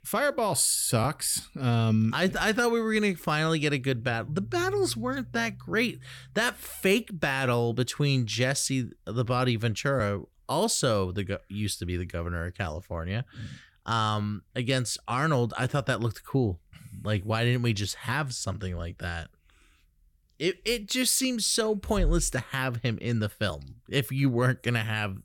Fireball sucks um I, th- I thought we were going to finally get a good battle The battles weren't that great That fake battle between Jesse the Body Ventura also the go- used to be the governor of California um against Arnold I thought that looked cool Like why didn't we just have something like that It it just seems so pointless to have him in the film if you weren't going to have